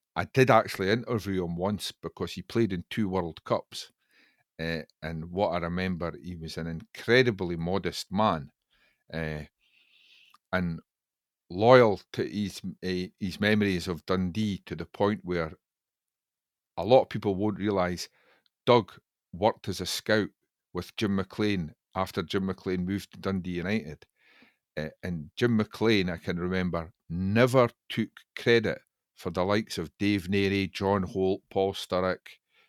i did actually interview him once because he played in two world cups uh, and what I remember, he was an incredibly modest man uh, and loyal to his, uh, his memories of Dundee to the point where a lot of people won't realise Doug worked as a scout with Jim McLean after Jim McLean moved to Dundee United. Uh, and Jim McLean, I can remember, never took credit for the likes of Dave Nary, John Holt, Paul Sturrock.